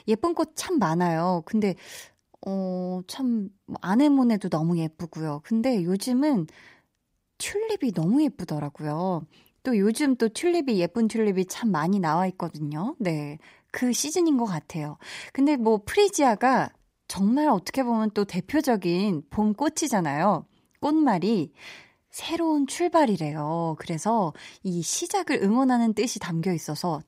예쁜 꽃참 많아요. 근데, 어, 참, 아네모네도 너무 예쁘고요. 근데 요즘은 튤립이 너무 예쁘더라고요. 또 요즘 또 튤립이, 예쁜 튤립이 참 많이 나와 있거든요. 네. 그 시즌인 것 같아요. 근데 뭐, 프리지아가, 정말 어떻게 보면 또 대표적인 봄꽃이잖아요. 꽃말이 새로운 출발이래요. 그래서 이 시작을 응원하는 뜻이 담겨 있어서